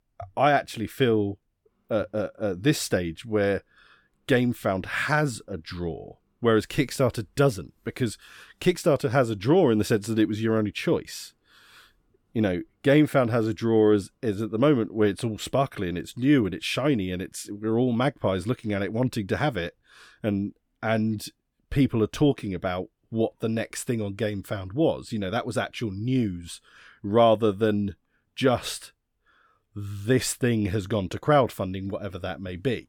I actually feel at uh, uh, uh, this stage where Gamefound has a draw. Whereas Kickstarter doesn't, because Kickstarter has a draw in the sense that it was your only choice. You know, game found has a draw as is at the moment where it's all sparkly and it's new and it's shiny and it's we're all magpies looking at it, wanting to have it, and and people are talking about what the next thing on game found was. You know, that was actual news rather than just this thing has gone to crowdfunding, whatever that may be.